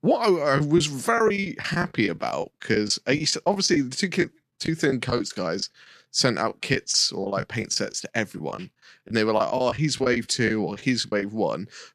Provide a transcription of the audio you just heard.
what I, I was very happy about because uh, obviously the two ki- thin coats guys. Sent out kits or like paint sets to everyone, and they were like, Oh, he's wave two or he's wave one.